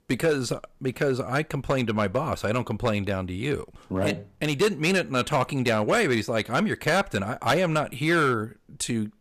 because because I complain to my boss, I don't complain down to you, right? And, and he didn't mean it in a talking down way, but he's like, "I'm your captain. I, I am not here to